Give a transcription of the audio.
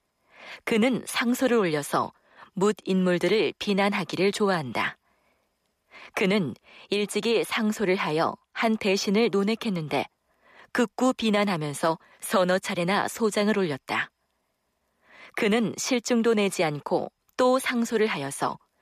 그는 상소를 올려서 묻 인물들을 비난하기를 좋아한다. 그는 일찍이 상소를 하여 한 대신을 논액했는데 극구 비난하면서 서너 차례나 소장을 올렸다. 그는 실증도 내지 않고 또 상소를 하여서